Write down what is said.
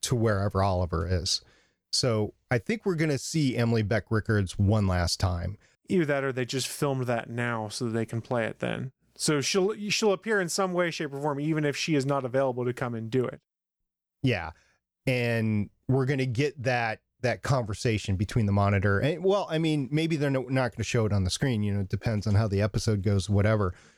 to wherever Oliver is. So I think we're going to see Emily Beck Rickards one last time. Either that, or they just filmed that now so that they can play it. Then, so she'll she'll appear in some way, shape, or form, even if she is not available to come and do it. Yeah, and we're going to get that that conversation between the monitor. And, well, I mean, maybe they're no, not going to show it on the screen. You know, it depends on how the episode goes. Whatever,